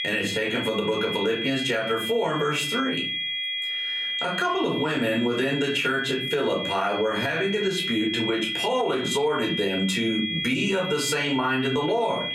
and it's taken from the book of Philippians, chapter 4, and verse 3. A couple of women within the church at Philippi were having a dispute to which Paul exhorted them to be of the same mind in the Lord.